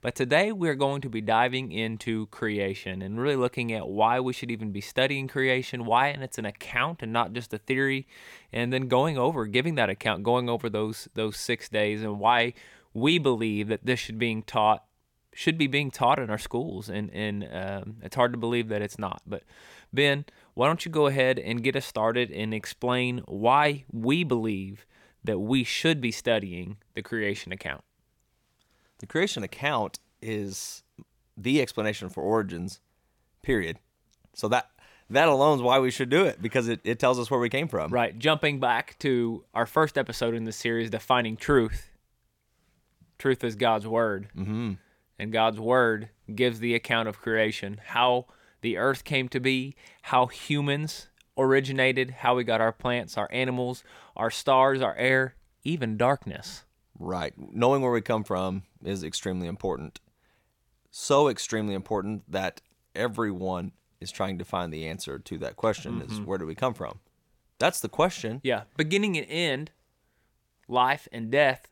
But today we are going to be diving into Creation and really looking at why we should even be studying Creation. Why and it's an account and not just a theory. And then going over, giving that account, going over those those six days and why we believe that this should be taught. Should be being taught in our schools, and, and um, it's hard to believe that it's not. But Ben, why don't you go ahead and get us started and explain why we believe that we should be studying the creation account? The creation account is the explanation for origins, period. So that, that alone is why we should do it because it, it tells us where we came from. Right. Jumping back to our first episode in the series, defining truth truth is God's word. Mm hmm. And God's word gives the account of creation, how the earth came to be, how humans originated, how we got our plants, our animals, our stars, our air, even darkness. Right. Knowing where we come from is extremely important. So extremely important that everyone is trying to find the answer to that question mm-hmm. is where do we come from? That's the question. Yeah. Beginning and end, life and death,